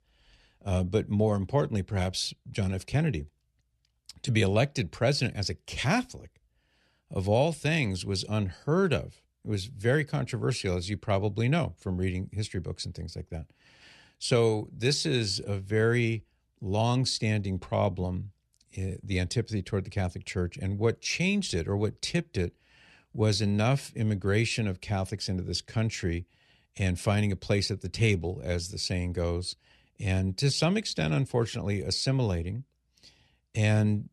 uh, but more importantly perhaps john f kennedy to be elected president as a catholic of all things was unheard of it was very controversial as you probably know from reading history books and things like that so this is a very long standing problem the antipathy toward the catholic church and what changed it or what tipped it was enough immigration of Catholics into this country and finding a place at the table, as the saying goes, and to some extent, unfortunately, assimilating and